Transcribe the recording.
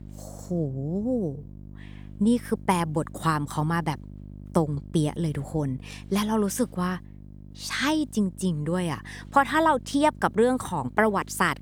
โหนี่คือแปลบทความเขามาแบบตรงเปียะเลยทุกคนและเรารู้สึกว่าใช่จริงๆด้วยอ่ะเพราะถ้าเราเทียบกับเรื่องของประวัติศาสตร